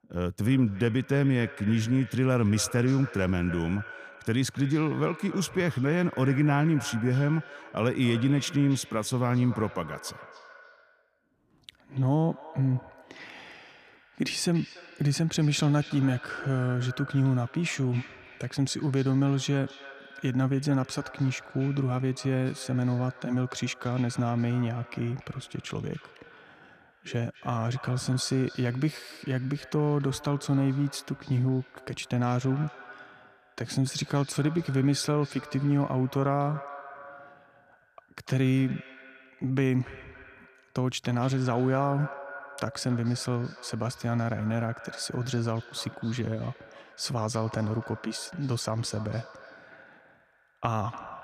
Tvým debitem je knižní thriller Mysterium Tremendum, který sklidil velký úspěch nejen originálním příběhem, ale i jedinečným zpracováním propagace. No, když jsem, když jsem přemýšlel nad tím, jak, že tu knihu napíšu, tak jsem si uvědomil, že jedna věc je napsat knížku, druhá věc je se jmenovat Emil Křížka, neznámý nějaký prostě člověk. Že a říkal jsem si, jak bych, jak bych to dostal co nejvíc, tu knihu ke čtenářům, tak jsem si říkal, co kdybych vymyslel fiktivního autora, který by toho čtenáře zaujal? tak jsem vymyslel Sebastiana Rainera, který si odřezal kusy kůže a svázal ten rukopis do sám sebe. A